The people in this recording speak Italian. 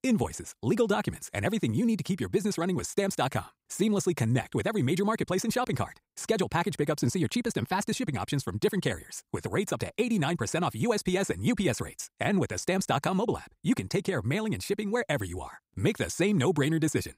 invoices, legal documents, and everything you need to keep your business running with Stamps.com seamlessly connect with every major marketplace and shopping cart. Schedule package pickups and see your cheapest and fastest shipping options from different carriers, with rates up to 89% off USPS and UPS rates. And with the Stamps.com mobile app, you can take care of mailing and shipping wherever you are. Make the same no brainer decision